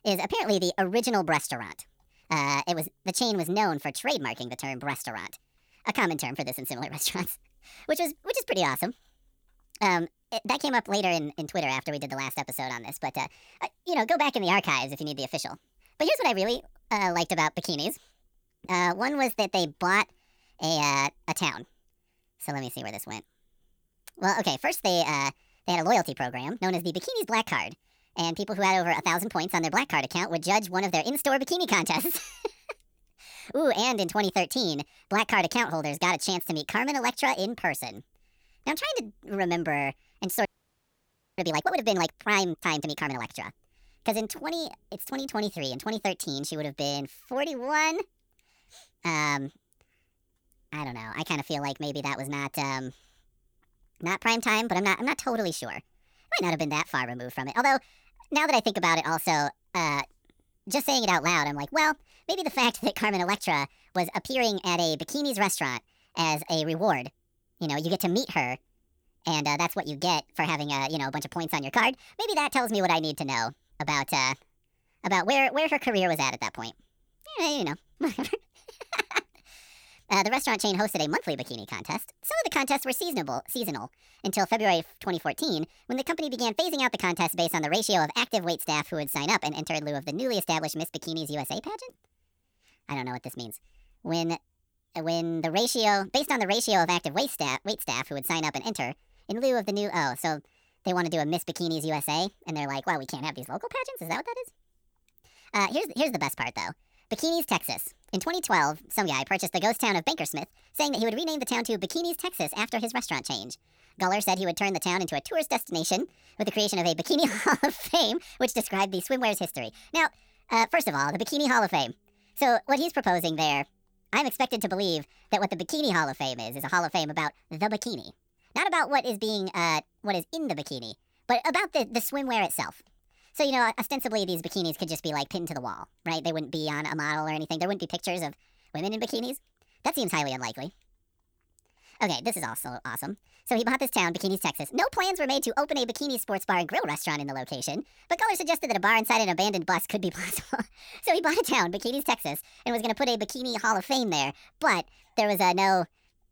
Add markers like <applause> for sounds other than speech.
is apparently the original restaurant uh, it was the chain was known for trademarking the term restaurant a common term for this and similar restaurants which was which is pretty awesome. Um, it, that came up later in, in Twitter after we did the last episode on this, but uh, uh, you know, go back in the archives if you need the official. But here's what I really uh, liked about bikinis. Uh, one was that they bought a uh, a town. So let me see where this went. Well, okay, first they uh. They had a loyalty program known as the Bikinis Black Card, and people who had over a thousand points on their Black Card account would judge one of their in-store bikini contests. <laughs> Ooh, and in 2013, Black Card account holders got a chance to meet Carmen Electra in person. Now I'm trying to remember and sort of be like, what would have been like prime time to meet Carmen Electra? Because in 20. It's 2023. In 2013, she would have been 41. Um, I don't know. I kind of feel like maybe that was not, um, not prime time. But I'm not. I'm not totally sure. It might not have been that far removed from it. Although, now that I think about it, also, uh, just saying it out loud, I'm like, well, maybe the fact that Carmen Electra was appearing at a bikini's restaurant as a reward, you know, you get to meet her and, uh, that's what you get for having a, you know, a bunch of points on your card. Maybe that tells me what I need to know about, uh, about where, where her career was at, at that point, yeah, you know, whatever. <laughs> Uh, the restaurant chain hosted a monthly bikini contest. Some of the contests were seasonable, seasonal, until February f- 2014, when the company began phasing out the contests based on the ratio of active wait staff who would sign up and enter in lieu of the newly established Miss Bikinis USA pageant. I don't know what this means. When, when the ratio based on the ratio of active wait staff wait staff who would sign up and enter. In lieu of the new oh, so they want to do a Miss Bikinis USA, and they're like, "Well, we can't have these local pageants." Is that what that is? Uh, here's here's the best part though, Bikinis Texas. In 2012, some guy purchased the ghost town of Bankersmith, saying that he would rename the town to Bikinis Texas after his restaurant change. Guller said he would turn the town into a tourist destination. With the creation of a bikini hall of fame, which described the swimwear's history. Now, uh, first of all, the bikini hall of fame. So, what he's proposing there, I'm expected to believe that what the bikini hall of fame is, is a hall of fame about the bikini, not about what is being, uh, what is in the bikini, but about the, the swimwear itself. So, you know, ostensibly these bikinis could just be like pinned to the wall right they wouldn't be on a model or anything there wouldn't be pictures of women in bikinis that seems highly unlikely okay this is also awesome so he bought this town bikinis texas no plans were made to open a bikinis sports bar and grill restaurant in the location but guller suggested that a bar inside an abandoned bus could be possible <laughs> so he bought a town bikinis texas and was going to put a bikini hall of fame there but there was a no,